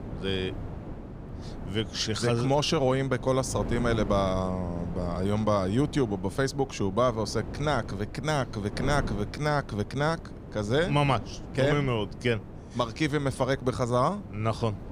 זה... וכשחזר... זה כמו שרואים בכל הסרטים האלה ב... ב... היום ביוטיוב או בפייסבוק, שהוא בא ועושה קנק וקנק וקנק וקנק וקנק, כזה. ממש, כן? דומה מאוד, כן. מרכיב עם מפרק בחזרה? נכון.